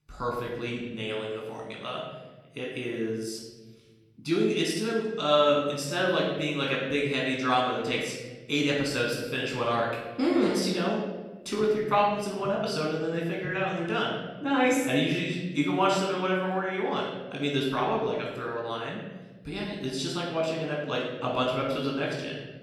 perfectly nailing the formula it is doing it's doing uh instead of like being like a big heavy drama that takes Eight episodes to finish one arc. Mm. It's you know two or three problems in one episode, and then they figure it out and they're done. Nice. And you you can watch them in whatever order you want. I mean, there's probably like a thorough line, but yeah, it's just like watching an ep- like a bunch of episodes of Next Gen.